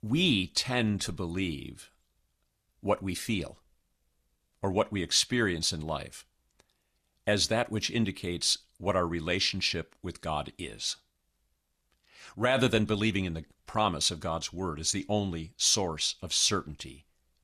we tend to believe. What we feel or what we experience in life as that which indicates what our relationship with God is, rather than believing in the promise of God's word as the only source of certainty